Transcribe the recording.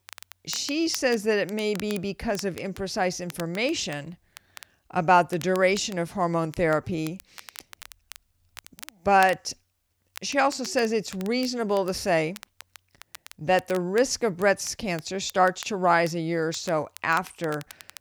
She says that it may be because of imprecise information about the duration of hormone therapy. But she also says it's reasonable to say that the risk of breast cancer starts to rise a year or so after